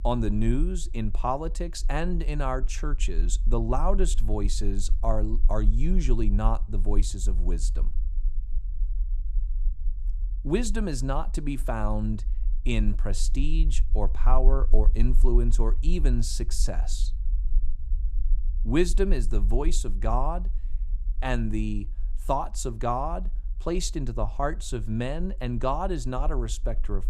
on the news, in politics, and in our churches, the loudest voices are, are usually not the voices of wisdom. Wisdom is not to be found. In prestige or power or influence or even success. Wisdom is the voice of God and the thoughts of God placed into the hearts of men, and God is not a respecter of